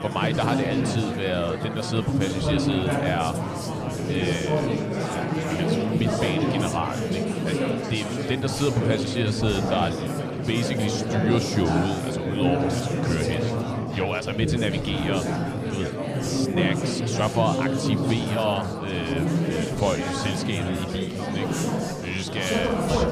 For mig, der har det altid været, den der sidder på passagersædet er, øh, hvad, hvad skal vi kalde det, som midtbanegeneralen. Ikke? At det er den, der sidder på passagersædet, der basically styrer showet, altså udover hvor du ligesom kører hen. Ikke? Jo, altså med til at navigere, du ved snacks, sørg for at aktivere øh, øh, selskabet i bilen, ikke? Hvis, du skal,